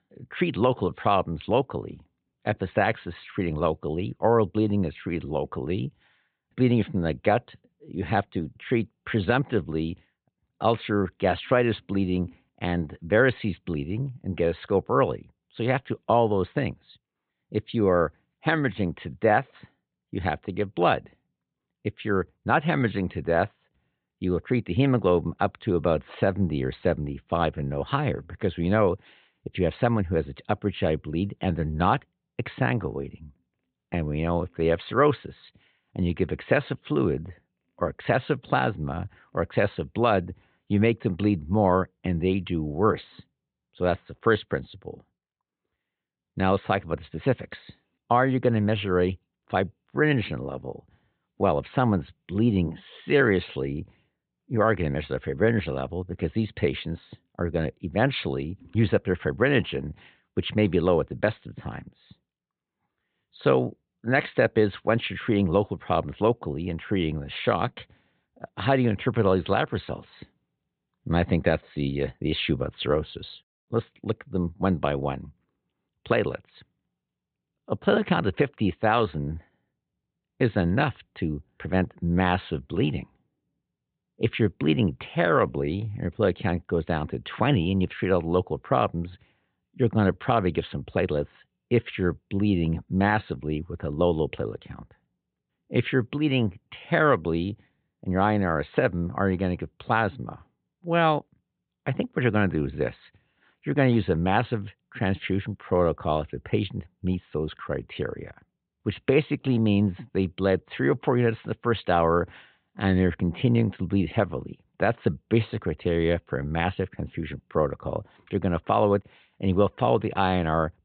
treat local problems locally. Epistaxis treating locally, oral bleeding is treated locally, bleeding from the gut, you have to treat presumptively ulcer gastritis bleeding and varices bleeding and get a scope early. So you have to all those things. If you are hemorrhaging to death, you have to give blood. If you're not hemorrhaging to death, you will treat the hemoglobin up to about 70 or 75 and no higher. Because we know if you have someone who has an upper chai bleed and they're not Exanguating. And we know if they have cirrhosis and you give excessive fluid or excessive plasma or excessive blood, you make them bleed more and they do worse. So that's the first principle. Now let's talk about the specifics. Are you going to measure a fibrinogen level? Well, if someone's bleeding seriously, you are going to measure their fibrinogen level because these patients are going to eventually use up their fibrinogen, which may be low at the best of times. So the next step is once you're treating local problems locally and treating the shock, how do you interpret all these lab results? And I think that's the, uh, the issue about cirrhosis. Let's look at them one by one. Platelets. A platelet count of 50,000 is enough to prevent massive bleeding. If you're bleeding terribly, and your platelet count goes down to 20, and you've treated all the local problems, you're going to probably give some platelets if you're bleeding massively with a low, low platelet count, if you're bleeding terribly and your INR is seven, are you going to get plasma? Well, I think what you're going to do is this you're going to use a massive transfusion protocol if the patient meets those criteria, which basically means they bled three or four units in the first hour and they're continuing to bleed heavily. That's the basic criteria for a massive transfusion protocol. You're gonna follow it and you will follow the INR,